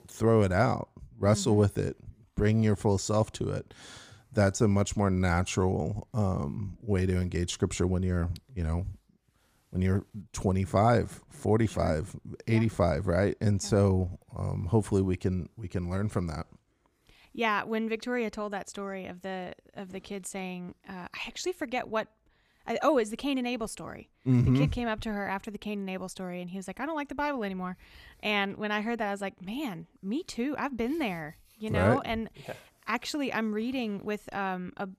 throw it out wrestle mm-hmm. with it bring your full self to it that's a much more natural um way to engage scripture when you're you know when you're 25 45 sure. 85 yeah. right and yeah. so um hopefully we can we can learn from that yeah, when Victoria told that story of the of the kid saying, uh, I actually forget what, I, oh, is the Cain and Abel story? Mm-hmm. The kid came up to her after the Cain and Abel story, and he was like, I don't like the Bible anymore. And when I heard that, I was like, Man, me too. I've been there, you know. Right. And yeah. actually, I'm reading with um, a